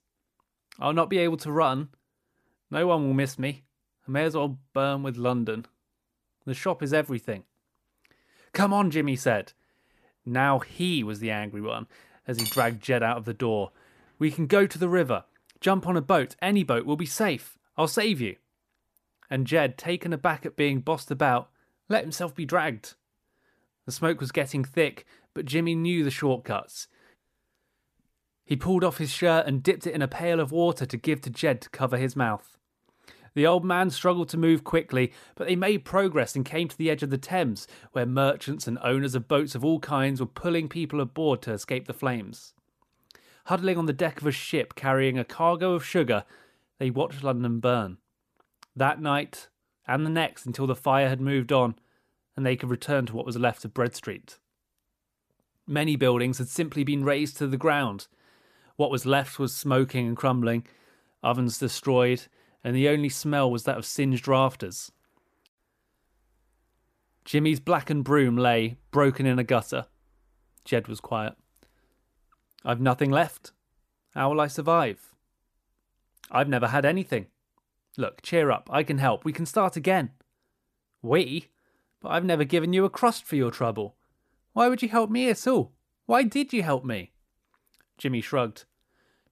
I'll not be able to run. No one will miss me. I may as well burn with London. The shop is everything. Come on, Jimmy said. Now he was the angry one as he dragged Jed out of the door. We can go to the river, jump on a boat. Any boat will be safe. I'll save you and Jed, taken aback at being bossed about, let himself be dragged. The smoke was getting thick, but Jimmy knew the shortcuts. He pulled off his shirt and dipped it in a pail of water to give to Jed to cover his mouth. The old man struggled to move quickly, but they made progress and came to the edge of the Thames, where merchants and owners of boats of all kinds were pulling people aboard to escape the flames. Huddling on the deck of a ship carrying a cargo of sugar, they watched London burn. That night and the next until the fire had moved on and they could return to what was left of Bread Street. Many buildings had simply been razed to the ground. What was left was smoking and crumbling, ovens destroyed. And the only smell was that of singed rafters. Jimmy's blackened broom lay broken in a gutter. Jed was quiet. I've nothing left. How will I survive? I've never had anything. Look, cheer up. I can help. We can start again. We? But I've never given you a crust for your trouble. Why would you help me at all? Why did you help me? Jimmy shrugged.